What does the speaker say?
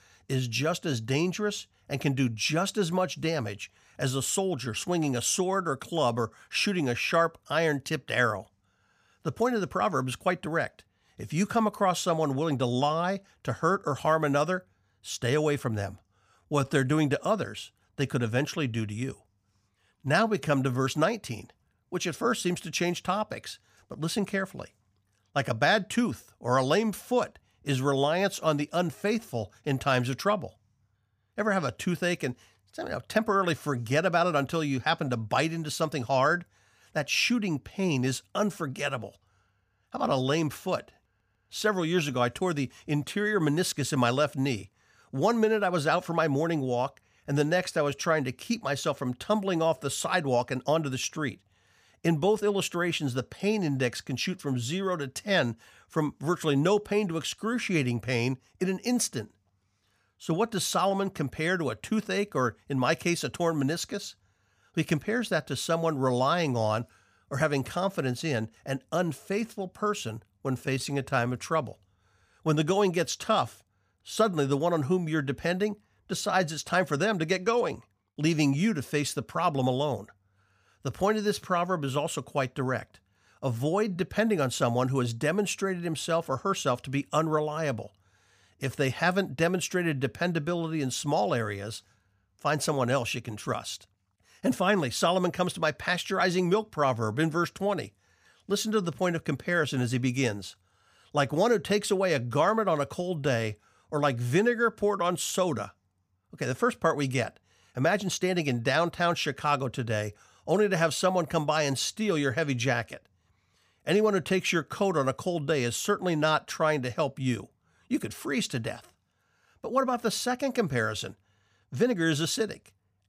Is just as dangerous and can do just as much damage as a soldier swinging a sword or club or shooting a sharp iron tipped arrow. The point of the proverb is quite direct. If you come across someone willing to lie, to hurt or harm another, stay away from them. What they're doing to others, they could eventually do to you. Now we come to verse 19, which at first seems to change topics, but listen carefully. Like a bad tooth or a lame foot. Is reliance on the unfaithful in times of trouble. Ever have a toothache and temporarily forget about it until you happen to bite into something hard? That shooting pain is unforgettable. How about a lame foot? Several years ago, I tore the interior meniscus in my left knee. One minute I was out for my morning walk, and the next I was trying to keep myself from tumbling off the sidewalk and onto the street. In both illustrations, the pain index can shoot from 0 to 10, from virtually no pain to excruciating pain in an instant. So, what does Solomon compare to a toothache or, in my case, a torn meniscus? He compares that to someone relying on or having confidence in an unfaithful person when facing a time of trouble. When the going gets tough, suddenly the one on whom you're depending decides it's time for them to get going, leaving you to face the problem alone. The point of this proverb is also quite direct. Avoid depending on someone who has demonstrated himself or herself to be unreliable. If they haven't demonstrated dependability in small areas, find someone else you can trust. And finally, Solomon comes to my pasteurizing milk proverb in verse 20. Listen to the point of comparison as he begins Like one who takes away a garment on a cold day, or like vinegar poured on soda. Okay, the first part we get Imagine standing in downtown Chicago today only to have someone come by and steal your heavy jacket anyone who takes your coat on a cold day is certainly not trying to help you you could freeze to death. but what about the second comparison vinegar is acidic